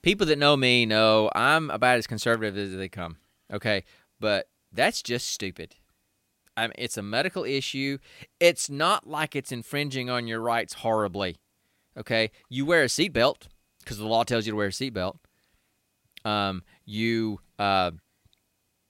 People that know me know I'm about as conservative as they come. Okay, but that's just stupid. I mean, it's a medical issue. It's not like it's infringing on your rights horribly. Okay, you wear a seatbelt because the law tells you to wear a seatbelt. Um, you uh.